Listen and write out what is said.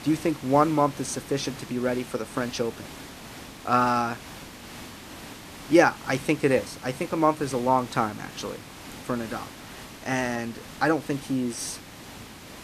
Do you think one month is sufficient to be ready for the French Open? Uh yeah, I think it is. I think a month is a long time, actually, for Nadal. And I don't think he's